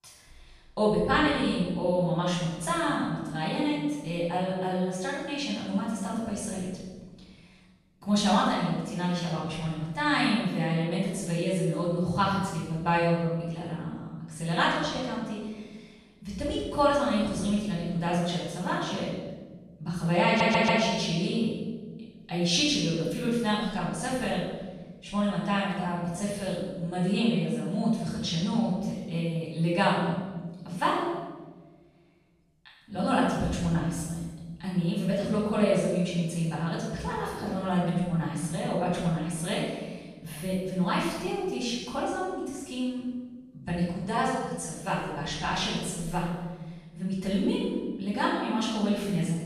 או בפאנלים, או ממש מרצה, מתראיינת, על, על הסטארט-אפ ניישן, על עומת הסטארט-אפ הישראלית. כמו שאמרת, אני גם קצינה לשעבר ב-8200, והאלמנט הצבאי הזה מאוד נוכח אצלי בביו, גם בגלל האקסלרטור שהקמתי. ותמיד כל הזמן היו חוזרים איתי לנקודה הזאת של הצבא, שבחוויה האישית שלי, האישית שלי עוד אפילו לפני המחקר בספר, 8200 הייתה בית ספר מדהים ליזמות וחדשנות אה, לגמרי. אבל לא נולדתי בת 18. אני, ובטח לא כל היזמים שנמצאים בארץ, ובכלל אף אחד לא נולד בן 18 או בת 18, ו... ונורא הפתיע אותי שכל הזמן מתעסקים בנקודה הזאת בצבא ובהשפעה של הצבא, ומתעלמים לגמרי ממה שקורה לפני זה.